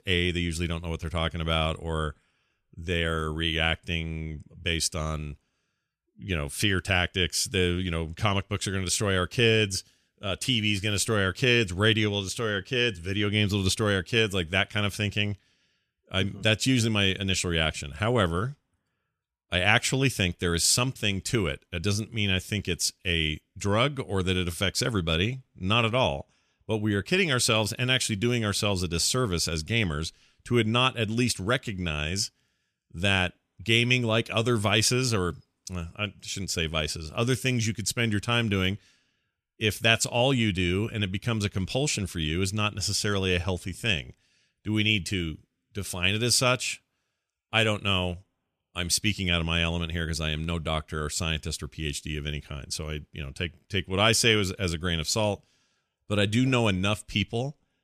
a they usually don't know what they're talking about or they're reacting based on you know, fear tactics, the, you know, comic books are going to destroy our kids. Uh, TV is going to destroy our kids. Radio will destroy our kids. Video games will destroy our kids, like that kind of thinking. I That's usually my initial reaction. However, I actually think there is something to it. It doesn't mean I think it's a drug or that it affects everybody. Not at all. But we are kidding ourselves and actually doing ourselves a disservice as gamers to not at least recognize that gaming, like other vices or, i shouldn't say vices other things you could spend your time doing if that's all you do and it becomes a compulsion for you is not necessarily a healthy thing do we need to define it as such i don't know i'm speaking out of my element here because i am no doctor or scientist or phd of any kind so i you know take take what i say as as a grain of salt but i do know enough people